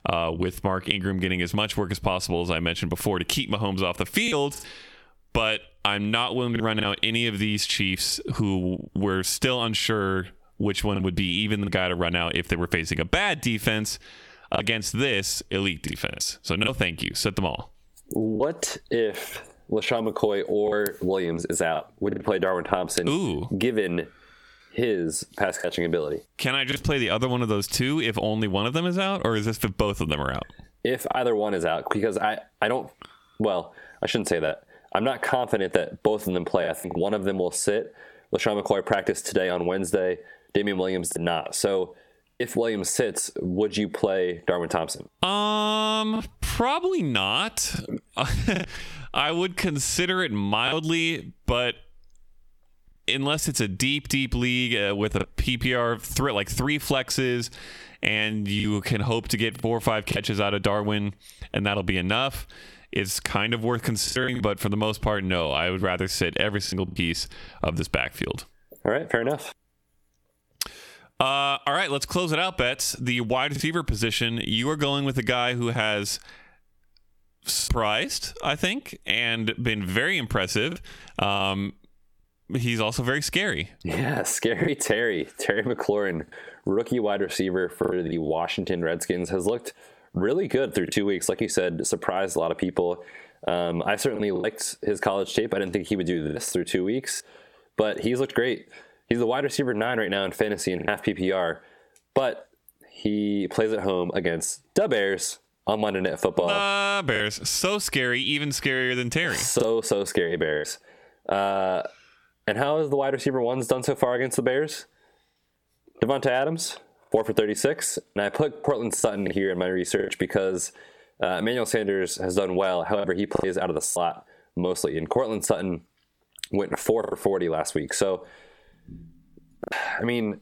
uh, with Mark Ingram getting as much work as possible, as I mentioned before, to keep Mahomes off the field. But I'm not willing to run out any of these Chiefs who were still unsure which one would be even the guy to run out if they were facing a bad defense against this elite defense. So, no thank you. Set them all. What if. Lashawn McCoy or Williams is out. Would you play Darwin Thompson Ooh. given his pass catching ability? Can I just play the other one of those two if only one of them is out or is this if both of them are out? If either one is out because I, I don't well, I shouldn't say that. I'm not confident that both of them play. I think one of them will sit. Lashawn McCoy practiced today on Wednesday. Damian Williams did not. So, if Williams sits, would you play Darwin Thompson? Um, probably not. I would consider it mildly, but unless it's a deep, deep league uh, with a PPR threat, like three flexes, and you can hope to get four or five catches out of Darwin and that'll be enough, it's kind of worth considering. But for the most part, no. I would rather sit every single piece of this backfield. All right, fair enough. Uh, all right, let's close it out, Betts. The wide receiver position, you are going with a guy who has. Surprised, I think, and been very impressive. Um, he's also very scary, yeah. Scary Terry, Terry McLaurin, rookie wide receiver for the Washington Redskins, has looked really good through two weeks. Like you said, surprised a lot of people. Um, I certainly liked his college tape, I didn't think he would do this through two weeks, but he's looked great. He's the wide receiver nine right now in fantasy and half PPR, but he plays at home against Dub Bears. On Monday Night Football. Ah, Bears. So scary. Even scarier than Terry. so, so scary, Bears. Uh, and how has the wide receiver ones done so far against the Bears? Devonta Adams, 4 for 36. And I put Cortland Sutton here in my research because uh, Emmanuel Sanders has done well. However, he plays out of the slot mostly. And Cortland Sutton went 4 for 40 last week. So, I mean,